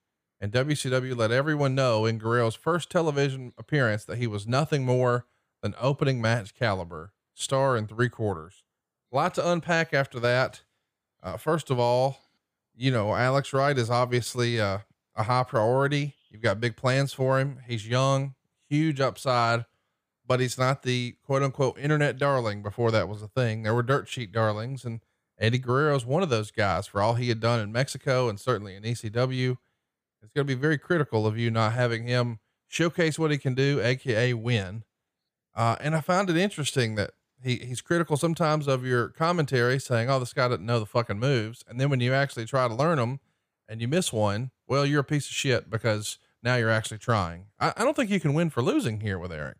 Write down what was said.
and WCW let everyone know in Guerrero's first television appearance that he was nothing more than opening match caliber star in three quarters. A lot to unpack after that. Uh, first of all. You know, Alex Wright is obviously uh, a high priority. You've got big plans for him. He's young, huge upside, but he's not the "quote unquote" internet darling before that was a thing. There were dirt sheet darlings, and Eddie Guerrero is one of those guys. For all he had done in Mexico and certainly in ECW, it's going to be very critical of you not having him showcase what he can do, aka win. Uh, and I found it interesting that. He he's critical sometimes of your commentary, saying, "Oh, this guy didn't know the fucking moves." And then when you actually try to learn them, and you miss one, well, you're a piece of shit because now you're actually trying. I, I don't think you can win for losing here with